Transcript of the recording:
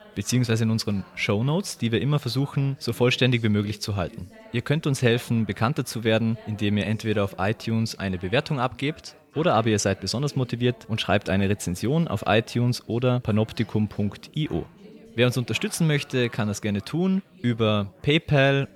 bzw. in unseren Shownotes, die wir immer versuchen, so vollständig wie möglich zu halten. Ihr könnt uns helfen, bekannter zu werden, indem ihr entweder auf iTunes eine Bewertung abgibt oder aber ihr seid besonders motiviert und schreibt eine Rezension auf iTunes oder panopticum.io. Wer uns unterstützen möchte, kann das gerne tun über Paypal